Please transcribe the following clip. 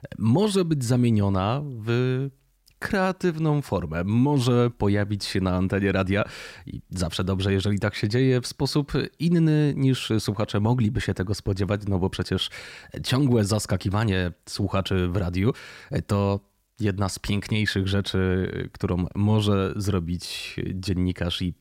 może być zamieniona w kreatywną formę. Może pojawić się na antenie radia i zawsze dobrze, jeżeli tak się dzieje, w sposób inny niż słuchacze mogliby się tego spodziewać, no bo przecież ciągłe zaskakiwanie słuchaczy w radiu to jedna z piękniejszych rzeczy, którą może zrobić dziennikarz i